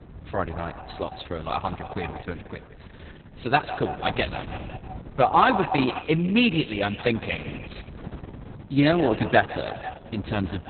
friday night slots for like 100 quid or 200 quid so that's cool i get that but i would be immediately i'm thinking you know what would be better in terms of